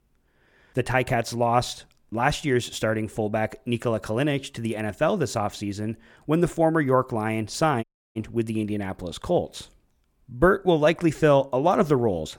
The Tycats lost last year's starting fullback Nikola Kalinich to the NFL this offseason when the former York Lion signed with the Indianapolis Colts. Bert will likely fill a lot of the roles